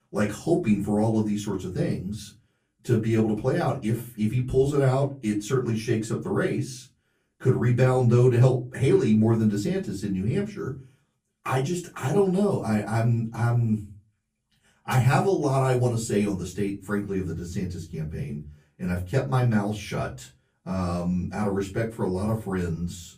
like hoping for all of these sorts of things to be able to play out. If if he pulls it out, it certainly shakes up the race. Could rebound, though, to help Haley more than DeSantis in New Hampshire. I just, I don't know. I I'm. I'm I have a lot I want to say on the state, frankly, of the DeSantis campaign, and I've kept my mouth shut um, out of respect for a lot of friends.